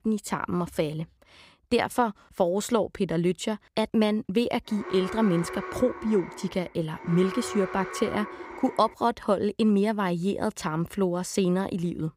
i tarmen at falde. Derfor foreslår Peter Lytcher, at man ved at give ældre mennesker probiotika eller mælkesyrebakterier, kunne opretholde en mere varieret tarmflora senere i livet.